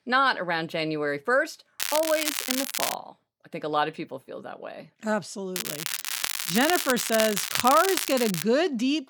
Not around January 1st, always in the fall. I think a lot of people feel that way. Absolutely. Jennifer says, cars get a good deep